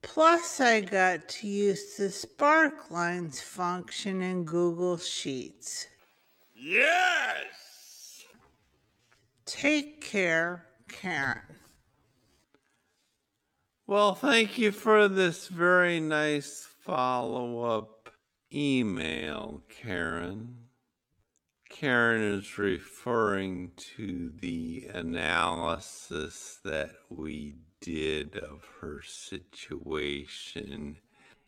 Plus, I got to use the sparklines function in Google Sheets. Yes! Take care, Karen. Well, thank you for this very nice follow up email, Karen. Karen is referring to the analysis that we did of her situation